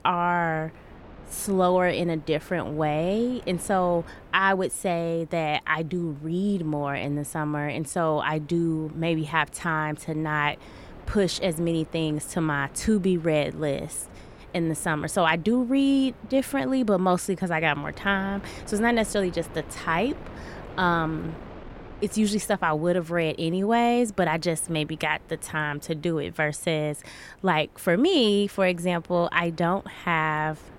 are slower in a different way and so i would say that i do read more in the summer and so i do maybe have time to not push as many things to my to be read list in the summer so i do read differently but mostly because i got more time so it's not necessarily just the type um, it's usually stuff i would have read anyways but i just maybe got the time to do it versus like for me for example i don't have